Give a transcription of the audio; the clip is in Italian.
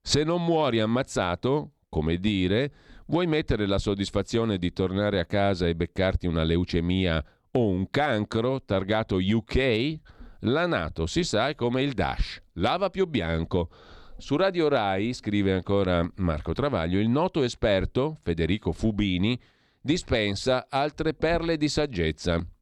Se non muori ammazzato, come dire, vuoi mettere la soddisfazione di tornare a casa e beccarti una leucemia o un cancro, targato UK? La Nato, si sa, è come il Dash, lava più bianco. Su Radio Rai, scrive ancora Marco Travaglio, il noto esperto, Federico Fubini, dispensa altre perle di saggezza.